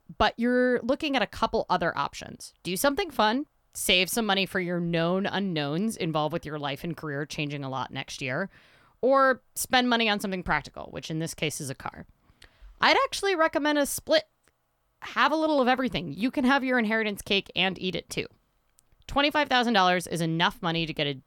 but you're looking at a couple other options. Do something fun, save some money for your known unknowns involved with your life and career changing a lot next year, or spend money on something practical, which in this case is a car. I'd actually recommend a split. Have a little of everything. You can have your inheritance cake and eat it too. $25,000 is enough money to get a